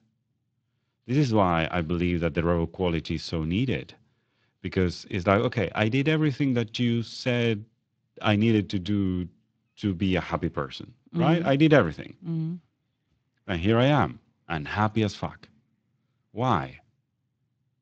This is why I believe that the rebel quality is so needed because it's like okay i did everything that you said i needed to do to be a happy person mm-hmm. right i did everything mm-hmm. and here i am and happy as fuck why